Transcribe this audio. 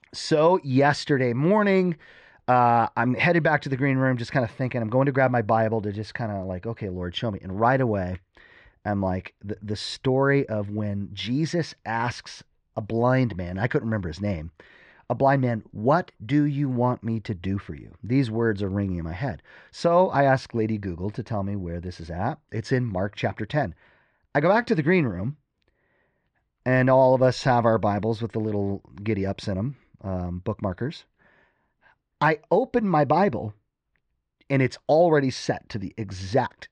so yesterday morning uh, i'm headed back to the green room just kind of thinking i'm going to grab my bible to just kind of like okay lord show me and right away i'm like the, the story of when jesus asks a blind man i couldn't remember his name a blind man what do you want me to do for you these words are ringing in my head so i ask lady google to tell me where this is at it's in mark chapter 10 i go back to the green room and all of us have our bibles with the little giddy ups in them um, bookmarkers. i open my bible and it's already set to the exact